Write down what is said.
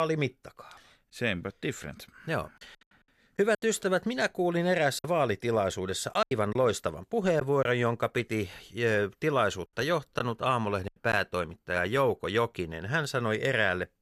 mittakaava. Same but different. Joo. Hyvät ystävät, minä kuulin eräässä vaalitilaisuudessa aivan loistavan puheenvuoron, jonka piti tilaisuutta johtanut Aamulehden päätoimittaja Jouko Jokinen. Hän sanoi eräälle